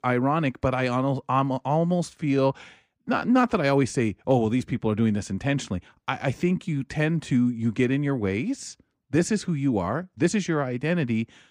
ironic but i almost feel not not that i always say oh well these people are doing this intentionally I-, I think you tend to you get in your ways this is who you are this is your identity